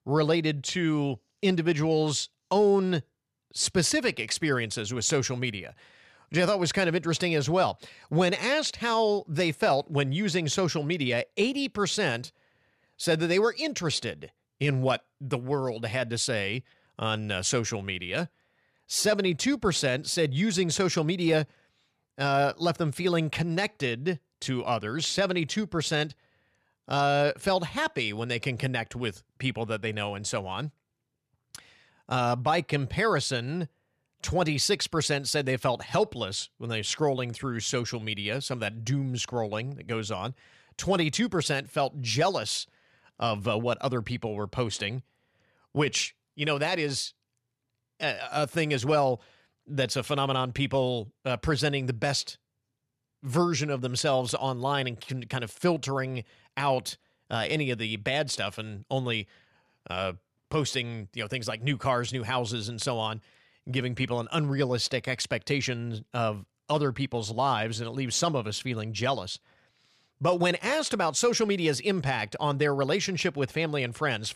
related to individuals' own specific experiences with social media, which I thought was kind of interesting as well. When asked how they felt when using social media, 80% said that they were interested in what the world had to say on uh, social media. 72% said using social media uh, left them feeling connected to others. 72% uh, felt happy when they can connect with people that they know and so on. Uh, by comparison, 26% said they felt helpless when they're scrolling through social media, some of that doom scrolling that goes on. 22% felt jealous of uh, what other people were posting, which, you know, that is... A thing as well, that's a phenomenon. People uh, presenting the best version of themselves online and can kind of filtering out uh, any of the bad stuff, and only uh, posting, you know, things like new cars, new houses, and so on, giving people an unrealistic expectation of other people's lives, and it leaves some of us feeling jealous. But when asked about social media's impact on their relationship with family and friends,